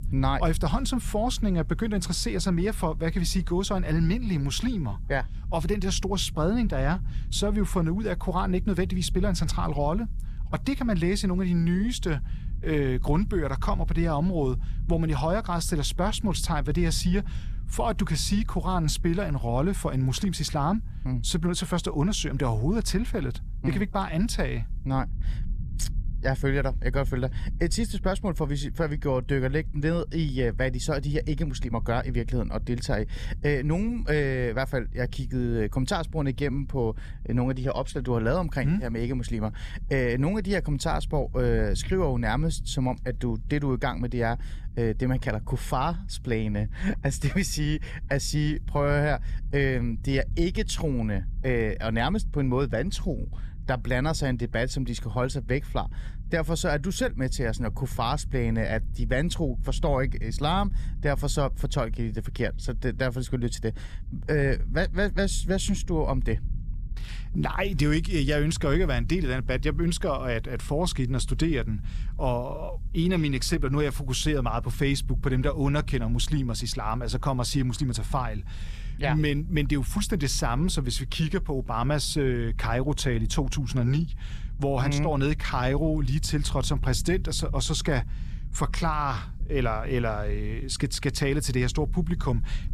Nej. Og efterhånden som forskning er begyndt at interessere sig mere for, hvad kan vi sige, en almindelige muslimer. Ja. Og for den der store spredning, der er, så har vi jo fundet ud af, at Koranen ikke nødvendigvis spiller en central rolle. Og det kan man læse i nogle af de nyeste øh, grundbøger, der kommer på det her område, hvor man i højere grad stiller spørgsmålstegn, hvad det her siger. For at du kan sige, at Koranen spiller en rolle for en muslims islam, mm. så bliver det så først at undersøge, om det er overhovedet er tilfældet. Mm. Det kan vi ikke bare antage. Nej. Jeg følger dig. Jeg går godt følge dig. Et sidste spørgsmål, for før vi går og dykker lidt ned i, hvad de så de her ikke-muslimer gør i virkeligheden og deltager i. Nogle, i hvert fald, jeg har kigget kommentarsporene igennem på nogle af de her opslag, du har lavet omkring mm. her med ikke-muslimer. Nogle af de her kommentarspor skriver jo nærmest, som om, at du, det, du er i gang med, det er det, man kalder kufarsplæne. Altså, det vil sige, at sige, prøv at høre her, det er ikke-troende, og nærmest på en måde vantro, der blander sig en debat, som de skal holde sig væk fra. Derfor så er du selv med til at farsplæne, at de vantro forstår ikke islam, derfor så fortolker de det forkert. Så det, derfor skal du lytte til det. Hvad, hvad, hvad, hvad synes du om det? Nej, det er jo ikke, jeg ønsker jo ikke at være en del af den debat. Jeg ønsker at, at forske i den og studere den. Og en af mine eksempler, nu er jeg fokuseret meget på Facebook, på dem, der underkender muslimers islam, altså kommer og siger, at muslimer tager fejl. Ja. Men, men det er jo fuldstændig det samme, så hvis vi kigger på Obamas øh, Cairo-tale i 2009, hvor han mm. står nede i Cairo lige tiltrådt som præsident, og så, og så skal forklare eller, eller skal, skal tale til det her store publikum,